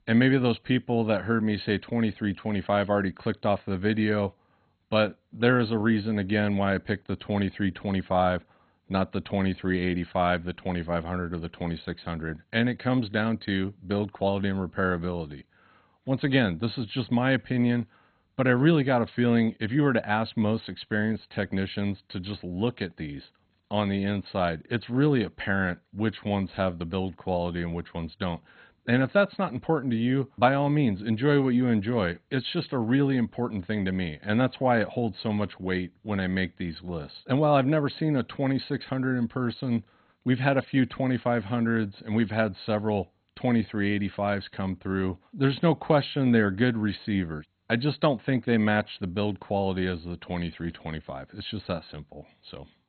and maybe those people that heard me say 2325 already clicked off the video, but there is a reason again why I picked the 2325, not the 2385, the 2500, or the 2600. And it comes down to build quality and repairability. Once again, this is just my opinion, but I really got a feeling if you were to ask most experienced technicians to just look at these on the inside, it's really apparent which ones have the build quality and which ones don't. And if that's not important to you, by all means, enjoy what you enjoy. It's just a really important thing to me. And that's why it holds so much weight when I make these lists. And while I've never seen a 2600 in person, we've had a few 2500s and we've had several 2385s come through. There's no question they are good receivers. I just don't think they match the build quality as the 2325. It's just that simple. So